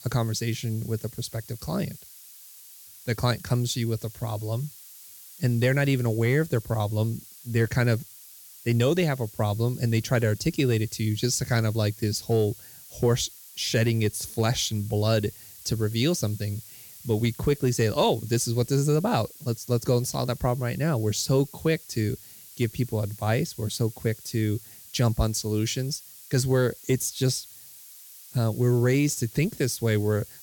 a conversation with a prospective client. The client comes to you with a problem and they're not even aware of their problem they're kind of they know they have a problem and they try to articulate it to you just to kind of like this whole horse shedding its flesh and blood to reveal something but we quickly say oh this is what this is about let's let's go and solve that problem right now we're so quick to give people advice we're so quick to jump on solutions because we're it's just uh, we're raised to think this way we're